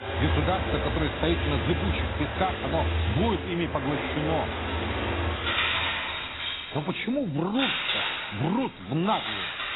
Государство, которое стоит на зыбучих песках, оно будет ими поглощено. Но почему врут-то? Врут в